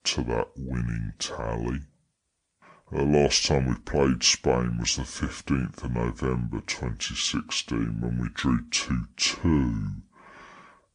to that winning tally. The last time we played Spain was the 15th of November 2016, when we drew two2,